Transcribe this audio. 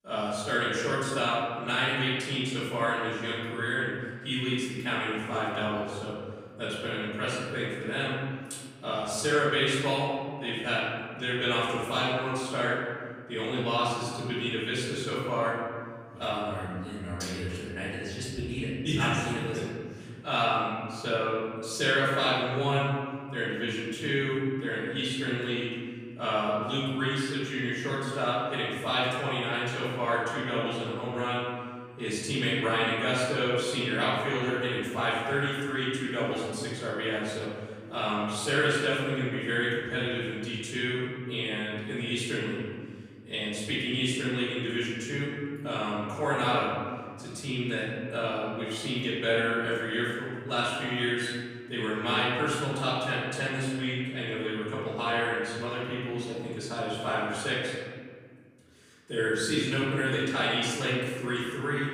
uh, starting shortstop, nine of 18 so far in his young career, and he leads the county with five doubles. So that's been an impressive thing for them. Uh, Sarah Baseball, they've had they've been off to a five and one start. The only loss is to Benita Vista so far. Which we um, learned in our regular show tonight that it's just Benita, yes. not Benita Vista. um, so Sarah five and one, they're in Division Two, they're in the Eastern League. Uh, Luke Reese, a junior shortstop, hitting five twenty-nine so far, two doubles and a home run. His teammate Ryan Augusto, senior outfielder, hitting five thirty-three, two doubles and six RBI. So um is definitely gonna be very competitive in D two and in the Eastern League. And speaking Eastern League in Division II, um, Coronado. It's a team that uh, we've seen get better every year for the last few years. They were in my personal top 10 at 10 this week. I know they were a couple higher and some other people's, I think as high as five or six. Their season opener, they tied Eastlake 3 3.